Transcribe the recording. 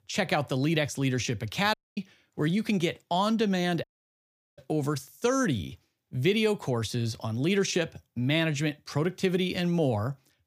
check out the Leadx Leadership Academy, where you can get on demand to over 30 video courses on leadership, management, productivity and more,